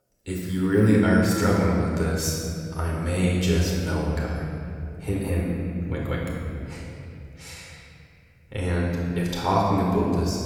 if you really are struggling with this, I may just know a guy. Hint, hint, wink, wink. And if talking about this